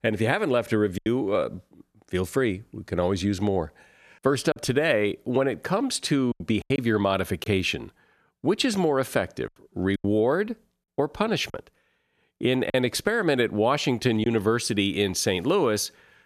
And if you haven't left a review, uh, feel free. We can always use more. First up today, when it comes to behavior modification, which is more effective, reward or punishment? In an experiment at Washington University in St. Louis,